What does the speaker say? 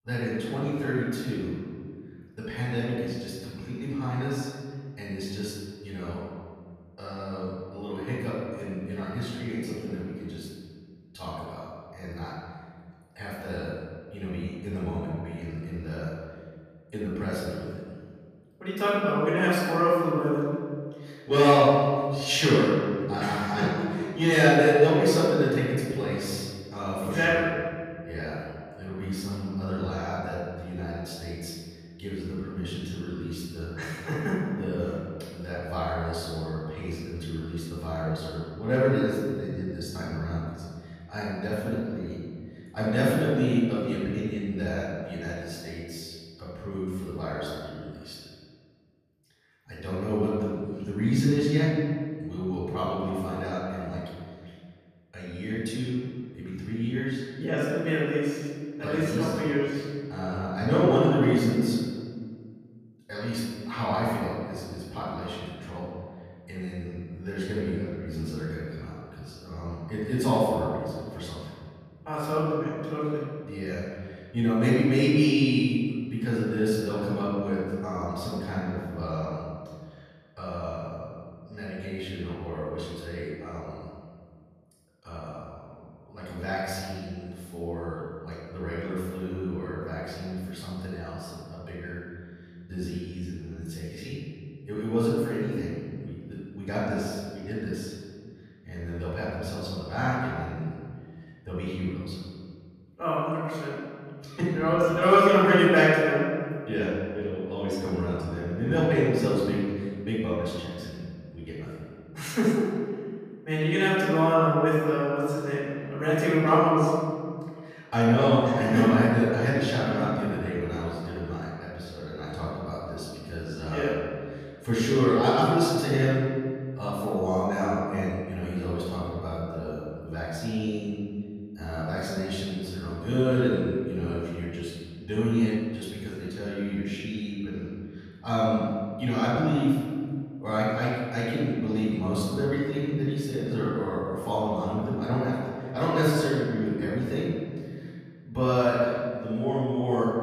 that in twenty thirty two, the pandemic is just completely behind us and it's just you know uh, a little hiccup in in our history and something that we can just talk about and not have to you know be in the moment be in in the in the present with it what are you talking about we're going to have squirrel flu by then well sure i i, I yeah there, there'll be something to take its place uh for exactly. sure yeah it'll be some other lab that the united states gives them permission to release the the that virus or pays them to release the virus or whatever it is that they did this time around cuz i am definitely i'm definitely of the opinion that the united states approved for the virus to be released i don't know what the, the reason is yet we'll, we'll probably find out in like a year or two maybe three years yeah it's going to be at least at, at least a couple of years uh, i know one of the reasons at least how i feel is is population control and then there's going to be other reasons that are going to come out because um, it, it's all for a reason for something Oh, so, totally, man, totally. Yeah, you know, maybe, maybe because of this, they'll come up with um some kind of um uh medication or we should say um uh, like a vaccine for like the regular flu or a vaccine for something else and a bigger disease and then they say, hey, see, it, it wasn't for anything. We th- we got this. We did this, and then they'll pat themselves on the back and then. They'll be heroes. Oh, hundred percent. They're always they're always gonna bring it back to them. Yeah, it'll always come around to them. And then they'll pay themselves big big bonus checks and we get nothing. Man, you're gonna have to go on uh, with uh, what's his name? Uh, Ranty with Ramos. I know, I know. I had to I had to shout him out the other day when I was doing my episode and I talked about this because uh, yeah. for sure. I, I've listened to him uh, for a while now and you know he's always talking about the vaccine uh vaccinations are no good and you know if you're just doing it just because they tell you you're sheep and um you know i believe or i i, I can believe most of everything that he says or, or or fall in line with him i don't have to i don't necessarily agree with everything but the more and more